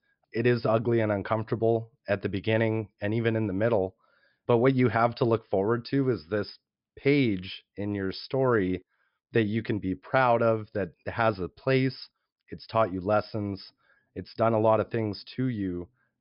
it is ugly and uncomfortable at the beginning and even in the middle. But what you have to look forward to is this page in your story that you can be proud of, that has a place, it's taught you lessons, it's done a lot of things to you.